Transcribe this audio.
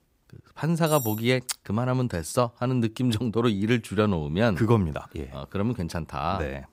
판사가 보기에 그만하면 됐어 하는 느낌 정도로 일을 줄여놓으면 그겁니다. 예. 어, 그러면 괜찮다. 네.